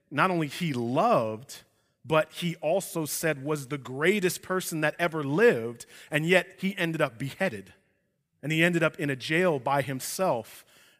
not only he loved, but he also said was the greatest person that ever lived, and yet he ended up beheaded. And he ended up in a jail by himself.